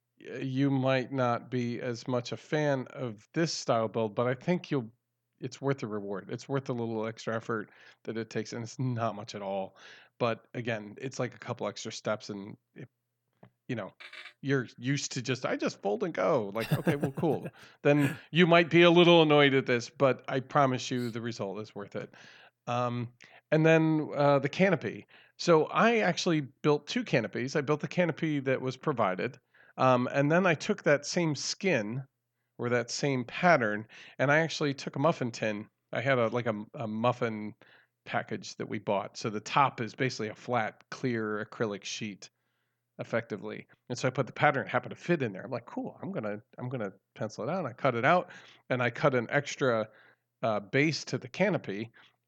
You might not be as much a fan of this style build, but I think you'll it's worth the reward it's worth a little extra effort that it takes and it's not much at all but again it's like a couple extra steps and it, you know you're used to just i just fold and go like okay well cool then you might be a little annoyed at this but i promise you the result is worth it um, and then uh, the canopy so i actually built two canopies i built the canopy that was provided um, and then i took that same skin were that same pattern, and I actually took a muffin tin. I had a like a, a muffin package that we bought, so the top is basically a flat clear acrylic sheet, effectively. And so I put the pattern. It happened to fit in there. I'm like, cool. I'm gonna I'm gonna pencil it out. I cut it out, and I cut an extra uh, base to the canopy,